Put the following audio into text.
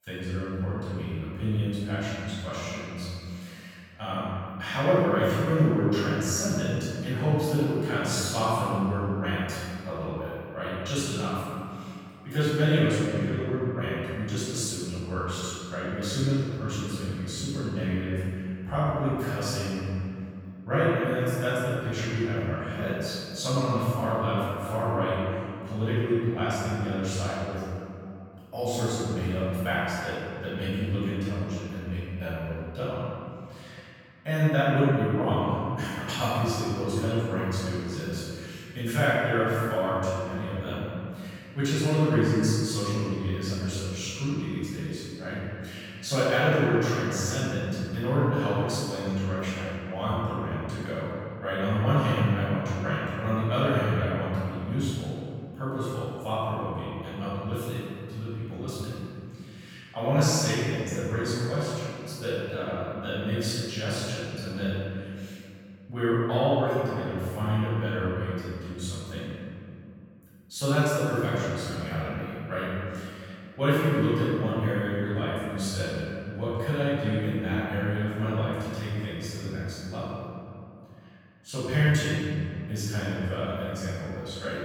things that are important to me opinions passions questions um, however i threw in the word transcendent in hopes that it would kind of soften the word rant a little bit right just enough because many of us when we hear the word rant we just assume the worst right we assume that the person is going to be super negative probably cussing right i mean that's that's the picture we have in our heads someone on the far left or far right politically blasting the other side with all sorts of made up facts that that make you look intelligent and make them look dumb and that wouldn't be wrong obviously those kind of rants do exist in fact there are far too many of them which is one of the reasons social media is under such scrutiny these days, right? So I added the word transcendent in order to help explain the direction I want the rant to go, right? On the one hand, I want to rant, but on the other hand, I want to be useful, purposeful, thought-provoking, and uplifting to the people listening. I want to say things that raise questions, that uh, that make suggestions, and that we're all working together to find a better way to do something. So that's the perfectionist coming out in me, right? What if you looked at one area of your life and you said, What could I do in that area of my life to take things to the next level? So, parenting is kind of uh, an example of this, right?